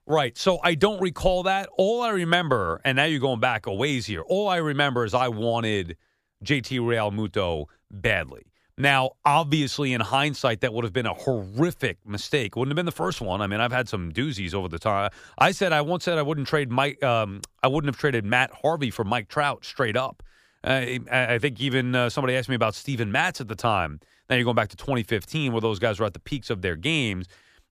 Right. So I don't recall that. All I remember, and now you're going back a ways here, all I remember is I wanted JT Realmuto badly. Now, obviously, in hindsight, that would have been a horrific mistake. Wouldn't have been the first one. I mean, I've had some doozies over the time. I said I once said I wouldn't trade Mike. Um, I wouldn't have traded Matt Harvey for Mike Trout straight up. Uh, I think even uh, somebody asked me about Stephen Matz at the time. Now you're going back to 2015, where those guys were at the peaks of their games.